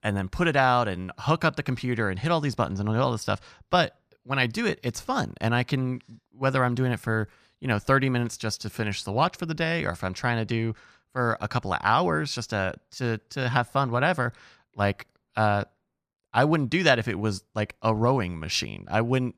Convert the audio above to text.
and then put it out and hook up the computer and hit all these buttons and all this stuff but when i do it it's fun and i can whether i'm doing it for you know 30 minutes just to finish the watch for the day or if i'm trying to do for a couple of hours, just to to, to have fun, whatever. Like, uh, I wouldn't do that if it was like a rowing machine. I wouldn't